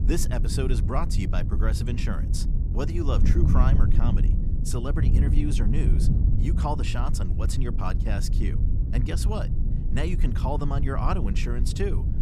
This episode is brought to you by Progressive Insurance. Whether you love true crime or comedy, celebrity interviews or news, you call the shots on what's in your podcast queue. And guess what? Now you can call them on your auto insurance too